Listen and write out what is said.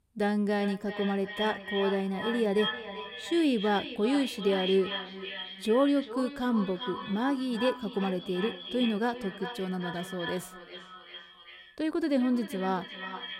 断崖に囲まれた広大なエリアで周囲は固有種である常緑干木マーギーで囲まれているというのが特徴なのだそうです。ということで本日は